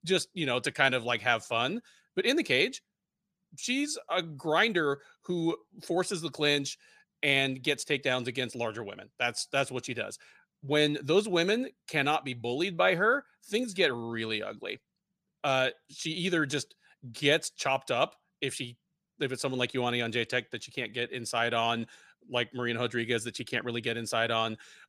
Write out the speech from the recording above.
Just you know to kind of like have fun. But in the cage. She's a grinder who forces the clinch and gets takedowns against larger women. That's, that's what she does. When those women cannot be bullied by her, things get really ugly. Uh, she either just gets chopped up if she if it's someone like Yuani on J that she can't get inside on, like Marina Rodriguez that she can't really get inside on,